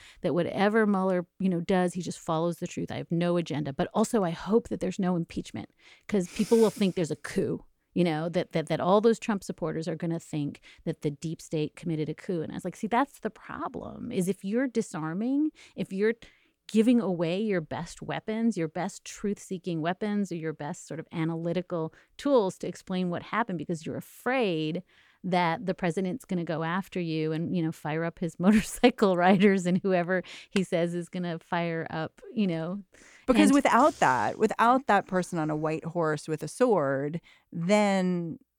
that whatever Mueller, you know, does, he just follows the truth. I have no agenda, but also I hope that there's no impeachment because people will think there's a coup. You know, that, that that all those Trump supporters are gonna think that the deep state committed a coup. And I was like, see, that's the problem is if you're disarming, if you're t- giving away your best weapons, your best truth seeking weapons or your best sort of analytical tools to explain what happened because you're afraid that the president's going to go after you and you know fire up his motorcycle riders and whoever he says is going to fire up you know because and- without that without that person on a white horse with a sword then